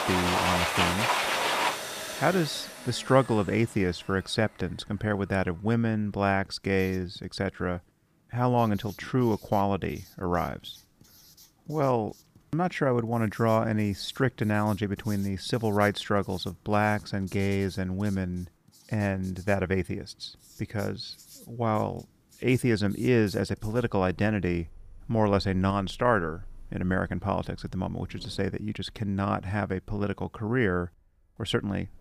be on a theme. How does the struggle of atheists for acceptance compare with that of women, blacks, gays, etc.? How long until true equality arrives? Well, I'm not sure I would want to draw any strict analogy between the civil rights struggles of blacks and gays and women and that of atheists. Because while atheism is, as a political identity, more or less a non-starter in American politics at the moment, which is to say that you just cannot have a political career or certainly